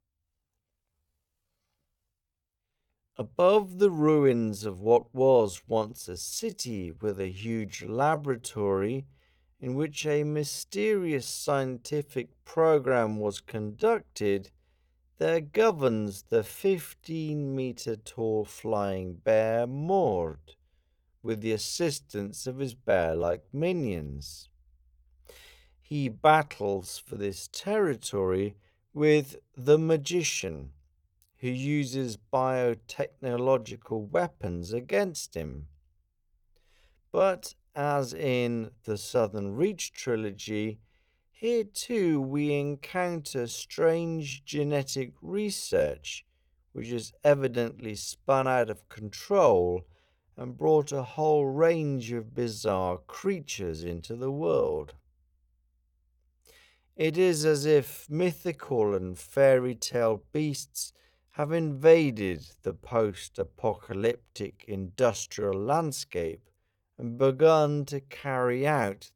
Above the ruins of what was once a city with a huge laboratory in which a mysterious scientific program was conducted, there governs the fifteen-meter-tall flying bear Mord, with the assistance of his bear-like minions. He battles for this territory with the magician, who uses biotechnological weapons against him. But as in the Southern Reach trilogy, here too we encounter strange genetic research which has evidently spun out of control and brought a whole range of bizarre creatures into the world. It is as if mythical and fairy tale beasts have invaded the post apocalyptic industrial landscape and begun to carry out